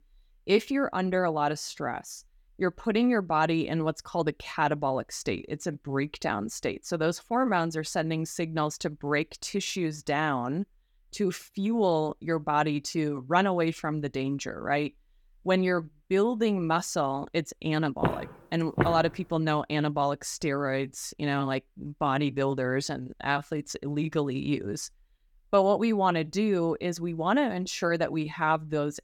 If you're under a lot of stress, you're putting your body in what's called a catabolic state. It's a breakdown state. So those hormones are sending signals to break tissues down to fuel your body to run away from the danger, right? When you're building muscle, it's anabolic. And a lot of people know anabolic steroids, you know, like bodybuilders and athletes illegally use. But what we want to do is we want to ensure that we have those